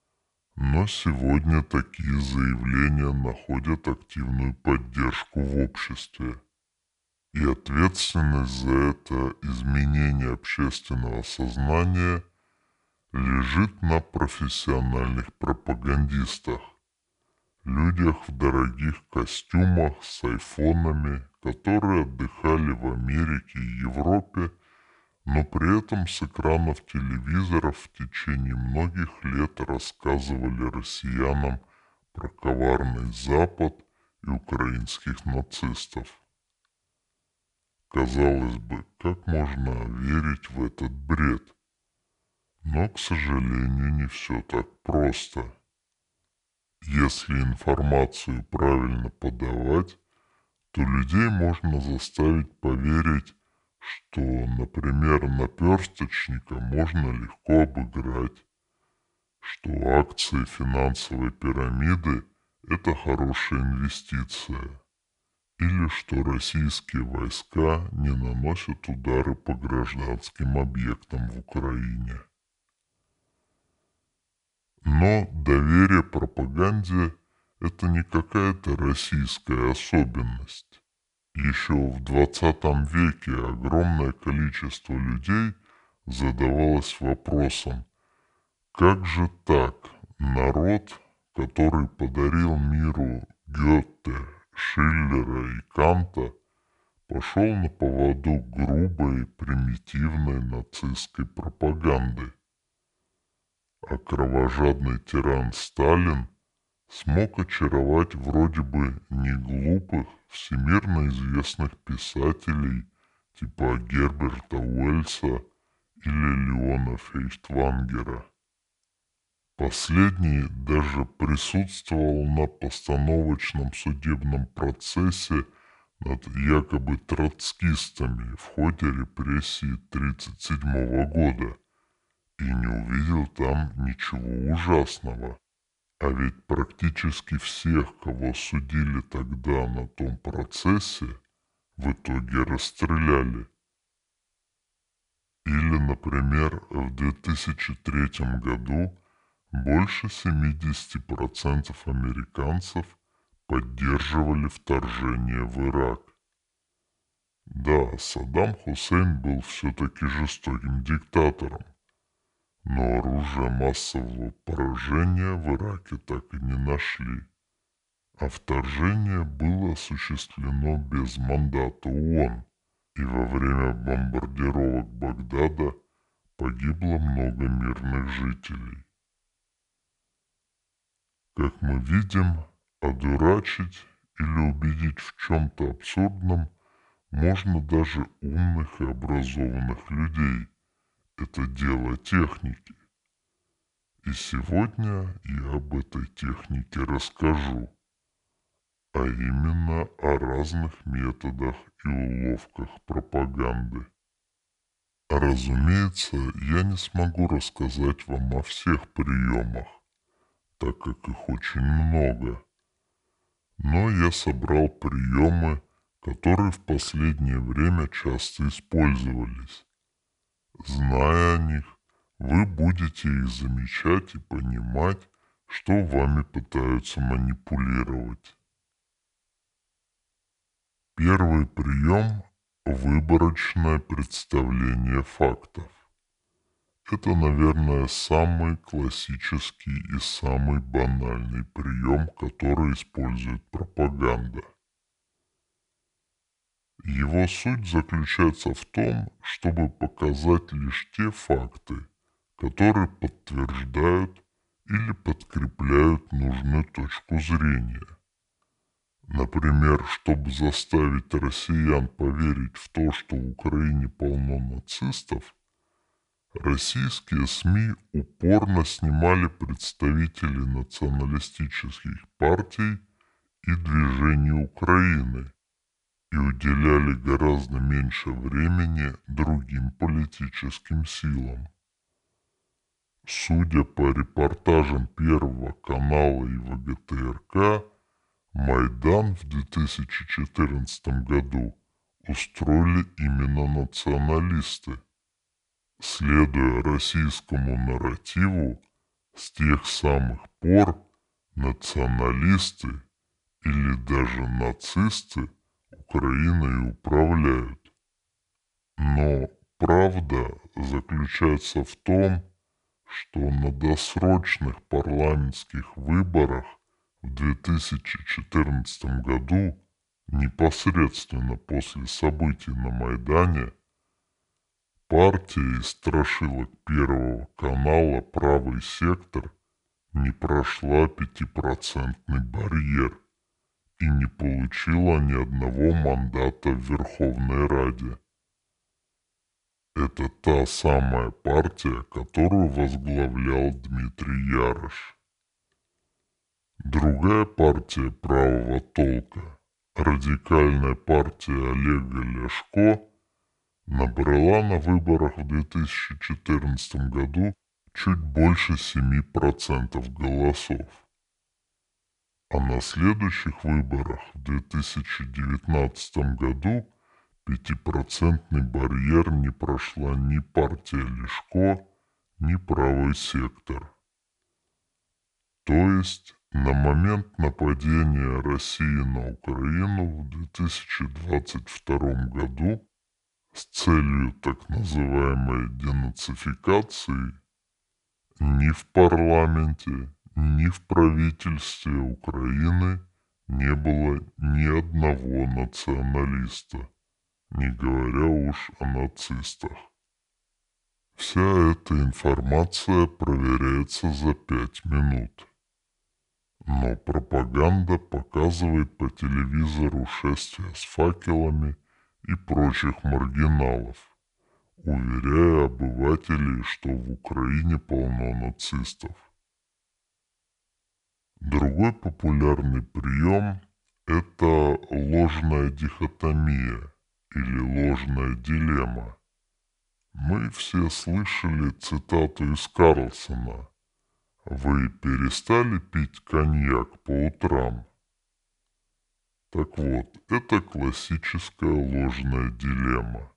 Но сегодня такие заявления находят активную поддержку в обществе. И ответственность за это изменение общественного сознания лежит на профессиональных пропагандистах. Людях в дорогих костюмах с айфонами, которые отдыхали в Америке и Европе, но при этом с экранов телевизоров в течение многих лет рассказывали россиянам про коварный Запад и украинских нацистов. Казалось бы, как можно верить в этот бред. Но, к сожалению, не все так просто. Если информацию правильно подавать, то людей можно заставить поверить, что, например, наперсточника можно легко обыграть, что акции финансовой пирамиды это хорошая инвестиция, или что российские войска не наносят удары по гражданским объектам в Украине. Но доверие пропаганде – это не какая-то российская особенность. Еще в 20 веке огромное количество людей задавалось вопросом, как же так народ, который подарил миру Гёте, Шиллера и Канта, пошел на поводу грубой, примитивной нацистской пропаганды? А кровожадный тиран Сталин смог очаровать вроде бы неглупых, всемирно известных писателей типа Герберта Уэльса или Леона Фейхтвангера. Последний даже присутствовал на постановочном судебном процессе над якобы троцкистами в ходе репрессии 1937 года и не увидел там ничего ужасного. А ведь практически всех, кого судили тогда на том процессе, в итоге расстреляли. Или, например, в 2003 году больше 70% американцев поддерживали вторжение в Ирак. Да, Саддам Хусейн был все-таки жестоким диктатором. Но оружие массового поражения в Ираке так и не нашли. А вторжение было осуществлено без мандата ООН, и во время бомбардировок Багдада погибло много мирных жителей. Как мы видим, одурачить или убедить в чем-то абсурдном можно даже умных и образованных людей. Это дело техники. И сегодня я об этой технике расскажу. А именно о разных методах и уловках пропаганды. Разумеется, я не смогу рассказать вам о всех приемах, так как их очень много. Но я собрал приемы, которые в последнее время часто использовались. Зная о них, вы будете их замечать и понимать, что вами пытаются манипулировать. Первый прием ⁇ выборочное представление фактов. Это, наверное, самый классический и самый банальный прием, который использует пропаганда. Его суть заключается в том, чтобы показать лишь те факты, которые подтверждают или подкрепляют нужную точку зрения. Например, чтобы заставить россиян поверить в то, что в Украине полно нацистов, российские СМИ упорно снимали представителей националистических партий и движений Украины и уделяли гораздо меньше времени другим политическим силам. Судя по репортажам Первого канала и ВГТРК, Майдан в 2014 году устроили именно националисты. Следуя российскому нарративу, с тех самых пор националисты или даже нацисты Украиной управляют. Но правда заключается в том, что на досрочных парламентских выборах в 2014 году, непосредственно после событий на Майдане, партия из страшилок Первого канала «Правый сектор» не прошла 5% барьер и не получила ни одного мандата в Верховной Раде. Это та самая партия, которую возглавлял Дмитрий Ярыш. Другая партия правого толка, радикальная партия Олега Ляшко, набрала на выборах в 2014 году чуть больше 7% голосов. А на следующих выборах в 2019 году 5% барьер не прошла ни партия Лешко, ни правый сектор. То есть на момент нападения России на Украину в 2022 году с целью так называемой денацификации ни в парламенте, ни в правительстве Украины не было ни одного националиста, не говоря уж о нацистах. Вся эта информация проверяется за 5 минут. Но пропаганда показывает по телевизору шествия с факелами и прочих маргиналов, уверяя обывателей, что в Украине полно нацистов. Другой популярный прием – это ложная дихотомия или ложная дилемма. Мы все слышали цитату из Карлсона «Вы перестали пить коньяк по утрам?» Так вот, это классическая ложная дилемма,